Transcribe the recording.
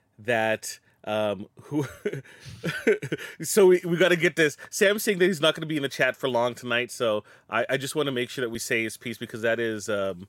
that. Um. Who? so we, we got to get this. Sam's saying that he's not going to be in the chat for long tonight. So I I just want to make sure that we say his piece because that is um